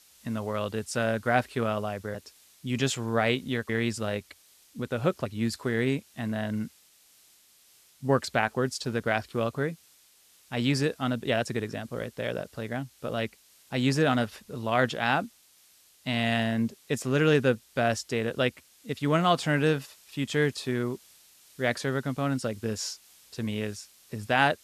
in the world it's a graphql library you just write your queries like with a hook like use query and then works backwards to the graphql query i use it on a yeah that's a good example right there that playground but like i use it on a, f- a large app and it's literally the best data like if you want an alternative future to react server components like this to me is is that